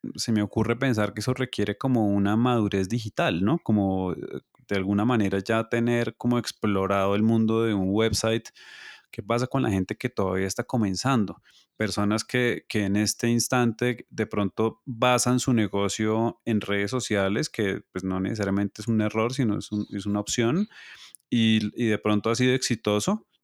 se me ocurre pensar que eso requiere como una madurez digital, no como de alguna manera ya tener como explorado el mundo de un website. ¿Qué pasa con la gente que todavía está comenzando? Personas que, que en este instante de pronto basan su negocio en redes sociales, que pues no necesariamente es un error, sino es, un, es una opción, y, y de pronto ha sido exitoso